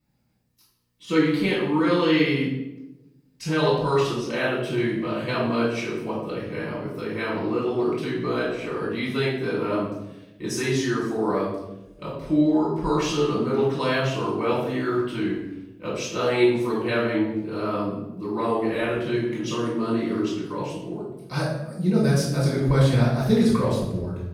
so, you can't really tell a person's attitude by how much of what they have. If they have a little or too much, or do you think that um it's easier for a, a poor person, a middle class, or wealthier to abstain from having um, the wrong attitude concerning money, or is it across the board? I, you know, that's, that's a good question. I, I think it's across the board.